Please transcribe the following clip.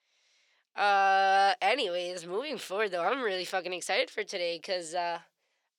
Uh, anyways, moving forward though, I'm really fucking excited for today, cause